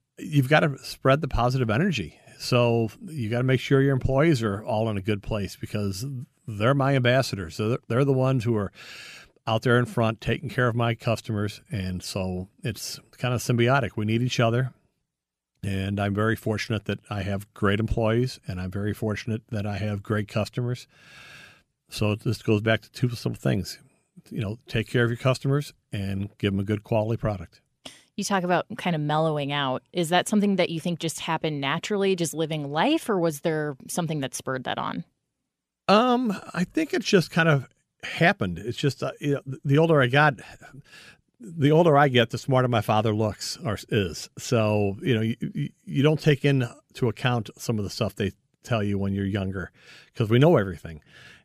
you've got to spread the positive energy so you got to make sure your employees are all in a good place because they're my ambassadors they're the ones who are out there in front taking care of my customers and so it's kind of symbiotic we need each other and i'm very fortunate that i have great employees and i'm very fortunate that i have great customers so this goes back to two simple things you know take care of your customers and give them a good quality product you talk about kind of mellowing out is that something that you think just happened naturally just living life or was there something that spurred that on um i think it just kind of happened it's just uh, you know, the older i got the older i get the smarter my father looks or is so you know you, you don't take into account some of the stuff they tell you when you're younger because we know everything